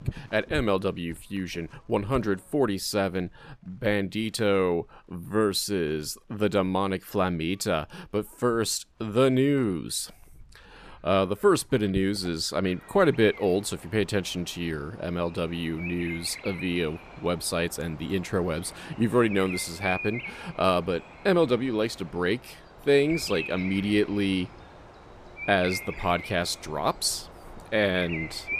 at MLW Fusion 147 Bandito versus the demonic Flamita. But first, the news. Uh, the first bit of news is, I mean, quite a bit old. So if you pay attention to your MLW news via websites and the intro webs, you've already known this has happened. Uh, but MLW likes to break things like immediately as the podcast drops. And